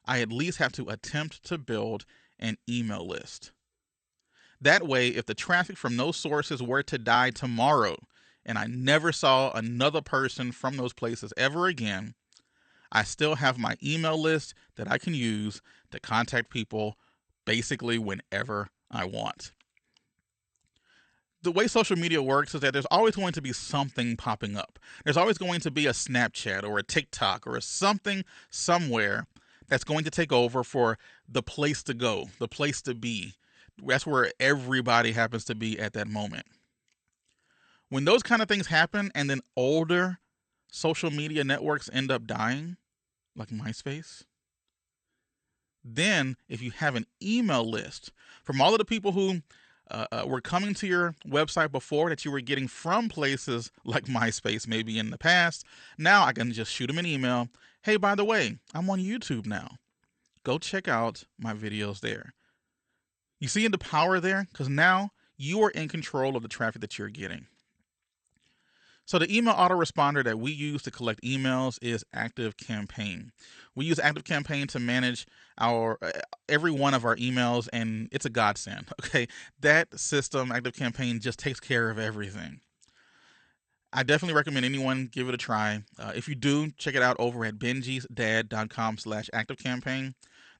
I at least have to attempt to build an email list. That way, if the traffic from those sources were to die tomorrow and I never saw another person from those places ever again, I still have my email list that I can use to contact people basically whenever I want. The way social media works is that there's always going to be something popping up, there's always going to be a Snapchat or a TikTok or a something somewhere. That's going to take over for the place to go, the place to be. That's where everybody happens to be at that moment. When those kind of things happen, and then older social media networks end up dying, like MySpace, then if you have an email list from all of the people who. Uh, uh, were coming to your website before that you were getting from places like myspace maybe in the past now i can just shoot them an email hey by the way i'm on youtube now go check out my videos there you see in the power there because now you are in control of the traffic that you're getting so the email autoresponder that we use to collect emails is active campaign we use active campaign to manage our every one of our emails and it's a godsend okay that system active campaign just takes care of everything i definitely recommend anyone give it a try uh, if you do check it out over at benjiesdadcom slash active